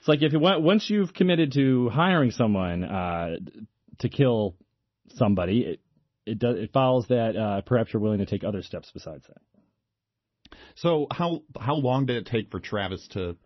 like if you, once you've committed to hiring someone uh, to kill somebody, it it, does, it follows that uh, perhaps you're willing to take other steps besides that. So how how long did it take for Travis to